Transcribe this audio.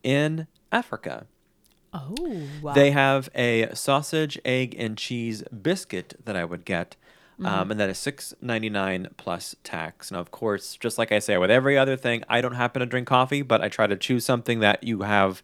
in Africa. Oh, wow. They have a sausage, egg, and cheese biscuit that I would get. Mm-hmm. Um, and that is six ninety nine plus tax. Now, of course, just like I say with every other thing, I don't happen to drink coffee, but I try to choose something that you have